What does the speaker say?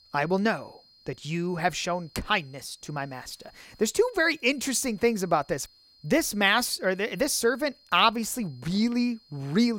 I will know that you have shown kindness to my master. There's two very interesting things about this. This master, this servant, obviously really,